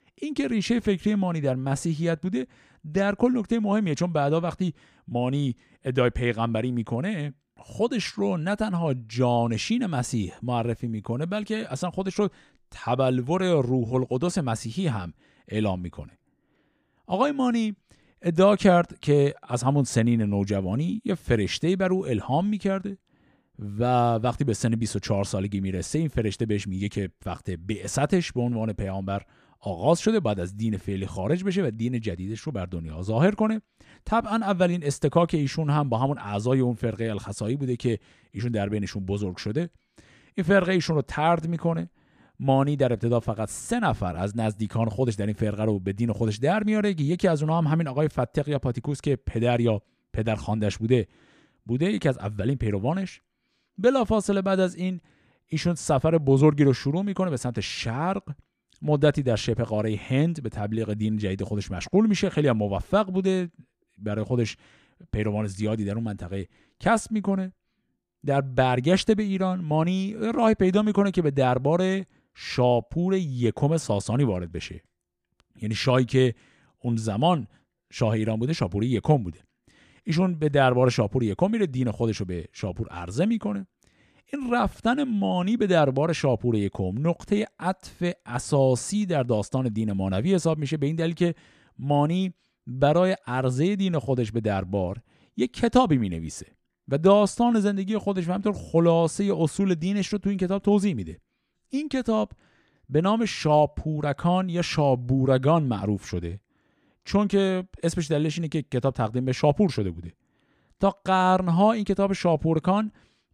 اینکه ریشه فکری مانی در مسیحیت بوده در کل نکته مهمیه چون بعدا وقتی مانی ادای پیغمبری میکنه خودش رو نه تنها جانشین مسیح معرفی میکنه بلکه اصلا خودش رو تبلور روح القدس مسیحی هم اعلام میکنه آقای مانی ادعا کرد که از همون سنین نوجوانی یه فرشته بر او الهام میکرده و وقتی به سن 24 سالگی میرسه این فرشته بهش میگه که وقت بعثتش به عنوان پیامبر آغاز شده بعد از دین فعلی خارج بشه و دین جدیدش رو بر دنیا ظاهر کنه طبعا اولین استکاک ایشون هم با همون اعضای اون فرقه الخسائی بوده که ایشون در بینشون بزرگ شده این فرقه ایشون رو ترد میکنه مانی در ابتدا فقط سه نفر از نزدیکان خودش در این فرقه رو به دین خودش در میاره که یکی از اونها هم همین آقای فتق یا پاتیکوس که پدر یا پدر خواندش بوده بوده یکی از اولین پیروانش بلافاصله بعد از این ایشون سفر بزرگی رو شروع میکنه به سمت شرق مدتی در شبه قاره هند به تبلیغ دین جدید خودش مشغول میشه خیلی هم موفق بوده برای خودش پیروان زیادی در اون منطقه کسب میکنه در برگشت به ایران مانی راه پیدا میکنه که به دربار شاپور یکم ساسانی وارد بشه یعنی شاهی که اون زمان شاه ایران بوده شاپور یکم بوده ایشون به دربار شاپور یکم میره دین خودش رو به شاپور عرضه میکنه این رفتن مانی به دربار شاپور یکم نقطه عطف اساسی در داستان دین مانوی حساب میشه به این دلیل که مانی برای عرضه دین خودش به دربار یک کتابی می نویسه و داستان زندگی خودش و همینطور خلاصه اصول دینش رو تو این کتاب توضیح میده این کتاب به نام شاپورکان یا شابورگان معروف شده چون که اسمش دلیلش اینه که کتاب تقدیم به شاپور شده بوده تا قرنها این کتاب شاپورکان